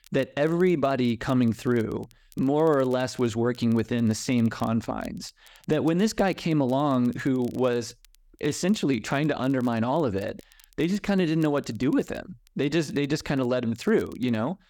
that everybody coming through more or less was working within the same confines that when this guy came along who was essentially trying to undermine all of it they just kind of didn't know what to do with him they just they just kind of let him through you know